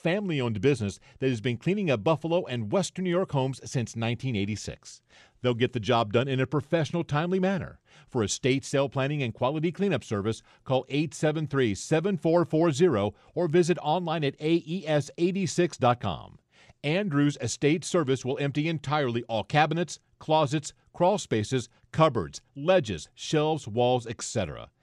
family owned business that has been cleaning up Buffalo and Western New York homes since 1986. They'll get the job done in a professional, timely manner. For estate sale planning and quality cleanup service, call 873 7440 or visit online at AES86.com. Andrews Estate Service will empty entirely all cabinets, closets, crawl spaces, cupboards, ledges, shelves, walls, etc.